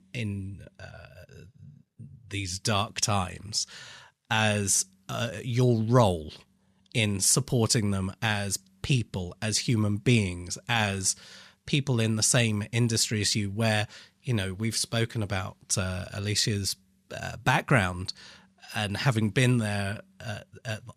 in uh, these dark times, as uh, your role in supporting them as people, as human beings, as people in the same industry as you, where, you know, we've spoken about uh, Alicia's uh, background and having been there uh, at,